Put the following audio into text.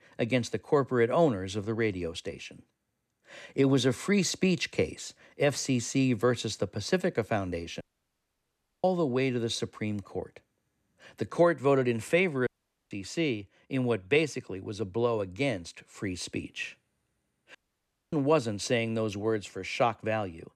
against the corporate owners of the radio station. It was a free speech case, FCC versus the Pacifica Foundation, all the way to the Supreme Court. The court voted in favor of FCC in what basically was a blow against free speech. Carlin wasn't saying those words for shock value.